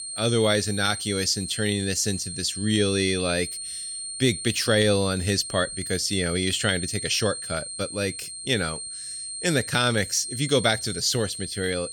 otherwise innocuous and turning this into this really like big betrayal on his part because you know he was trying to take a shortcut but like you know In the comics, if you go back to the source material,